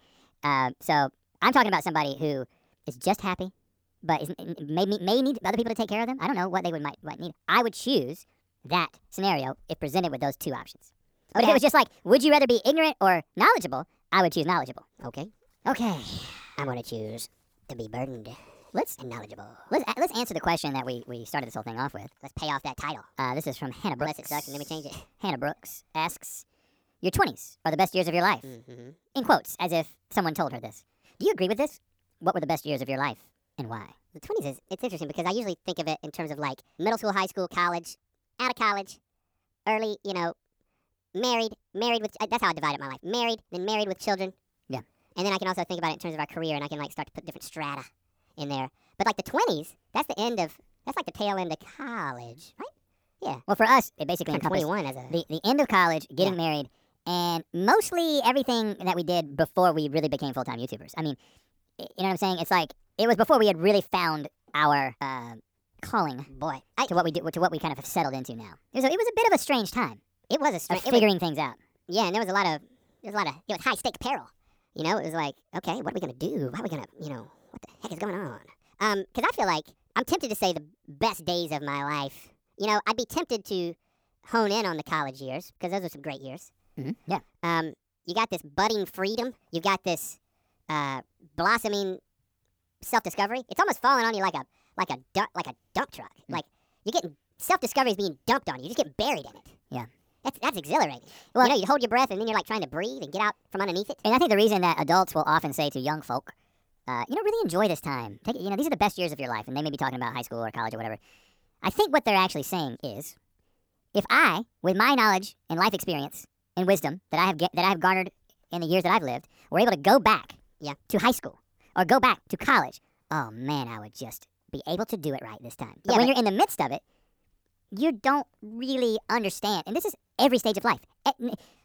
so I'm talking about somebody who is just happy, but is may, may need other people to take care of them. I don't know what they would might might need. I would choose that scenario if presented with those two options. Okay. But if it was just like, would you rather be ignorant or knowledgeable? I would choose knowledgeable. Okay okay i'm going to choose to be burdened let's and knowledgeable let's, let's answer the question that we we started this whole thing off with let's pay off that title uh, this is from hannah brooks unless it sucks and then we change it hannah brooks asks your twenties are the best years of your life mm-hmm. in quotes as if someone told her this do you agree with this what were the best years of your life and why the 20s is it's interesting because i usually think of it in terms of like middle school high school college out of college early you know married married with that's how i divide up my life married then married with children yeah and then i can also think about it in terms of our career and i can like start to put different strata in there but like the 20s that's the end of that's like the tail end of college right yeah. Well, for us, it basically twenty-one as a the the end of college, getting yeah. married, and mostly everything that we did before we really became full-time YouTubers. I mean, it, you know what I'm saying? It's like it was before we had really found our uh, calling. Boy, to I, what we do, to what we kind of have settled into now. It was a, it was a bit of a strange time. It was a strange figuring was, things out. Yeah, and there was a lot of there was a lot of, it was high stake peril. You know, it was like, okay, what are we going to do? Why are we going to, you know, what the heck is going on? Because um, I feel like I'm tempted to say the best days of my life. You know, I'd be tempted to hone in on the college years because those were some great years. Mm-hmm. Yeah. Um You got this budding freedom, you've got this uh blossoming. Self discovery—it's almost falling on you like a, like a dump, like a dump truck. Mm-hmm. Like you're getting self discovery is being dumped on you. You're just getting buried in it. Yeah, that's that's exhilarating. Well, you know, you hold your breath and then you're like trying to breathe and get out from underneath it. And I think the reason that adults will often say to young folk, uh, you know, really enjoy this time. Take it, you know, these are the best years of your life, and they may be talking about high school or college or whatever. I think what they're actually saying is if I with my knowledge and life experience and wisdom that I have get, that I have garnered in the years that I've lived were able to go back yeah. to high school or go back to college oh man I would just be able to do it right this time but yeah, when but you're in the midst of it you don't really understand and this is every stage of life At,